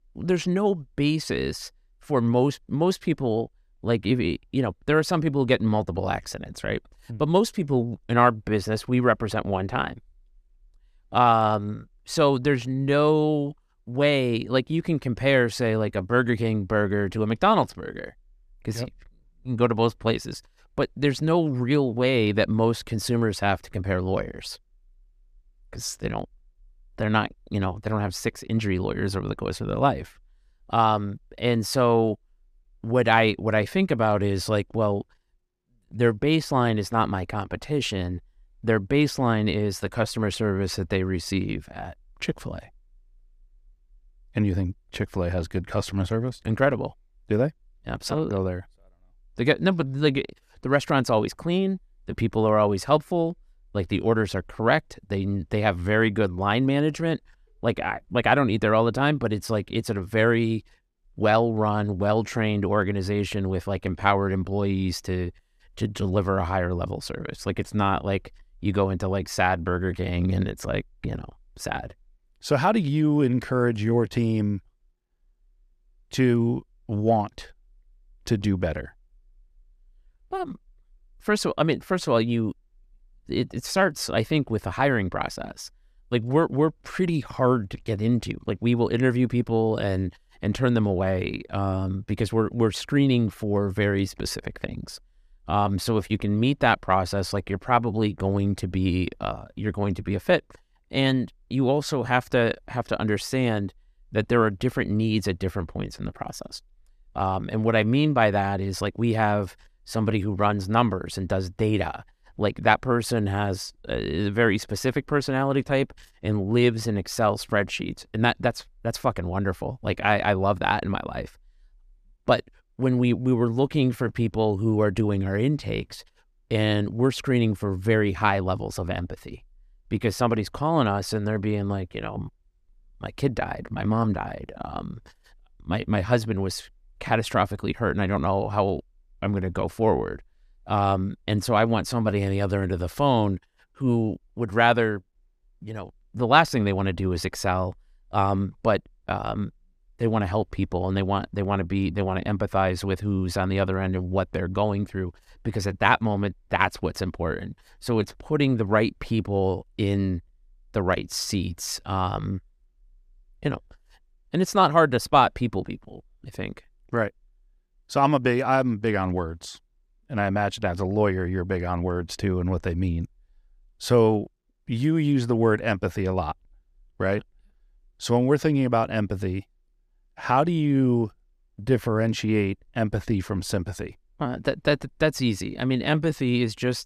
Well, there's no basis. For most most people, like, if, you know, there are some people who get multiple accidents, right? Mm-hmm. But most people in our business, we represent one time. Um, so there's no way, like, you can compare, say, like a Burger King burger to a McDonald's burger because yep. you can go to both places. But there's no real way that most consumers have to compare lawyers because they don't, they're not, you know, they don't have six injury lawyers over the course of their life. Um, and so what I what I think about is like, well, their baseline is not my competition. Their baseline is the customer service that they receive at Chick Fil A. And you think Chick Fil A has good customer service? Incredible. Do they? Absolutely. I don't know they're they get, no, but like the, the restaurant's always clean. The people are always helpful. Like the orders are correct. They they have very good line management. Like I like I don't eat there all the time, but it's like it's at a very well run, well trained organization with like empowered employees to to deliver a higher level service. Like it's not like you go into like sad Burger King and it's like, you know, sad. So how do you encourage your team to want to do better? Um, first of all, I mean, first of all, you it, it starts I think with the hiring process like we're, we're pretty hard to get into like we will interview people and and turn them away um, because we're we're screening for very specific things um, so if you can meet that process like you're probably going to be uh, you're going to be a fit and you also have to have to understand that there are different needs at different points in the process um, and what i mean by that is like we have somebody who runs numbers and does data like that person has a very specific personality type and lives in Excel spreadsheets, and that that's that's fucking wonderful. Like I, I love that in my life, but when we we were looking for people who are doing our intakes, and we're screening for very high levels of empathy, because somebody's calling us and they're being like, you know, my kid died, my mom died, um, my my husband was catastrophically hurt, and I don't know how I'm gonna go forward. Um, and so i want somebody on the other end of the phone who would rather you know the last thing they want to do is excel um, but um, they want to help people and they want they want to be they want to empathize with who's on the other end of what they're going through because at that moment that's what's important so it's putting the right people in the right seats um, you know and it's not hard to spot people people i think right so i'm a big i'm big on words and I imagine as a lawyer, you're big on words too, and what they mean. So you use the word empathy a lot, right? So when we're thinking about empathy, how do you differentiate empathy from sympathy? Uh, that, that that that's easy. I mean, empathy is just